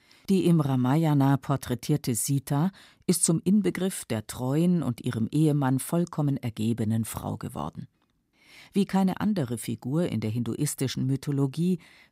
Die im Ramayana porträtierte Sita ist zum Inbegriff der treuen und ihrem Ehemann vollkommen ergebenen Frau geworden. Wie keine andere Figur in der hinduistischen Mythologie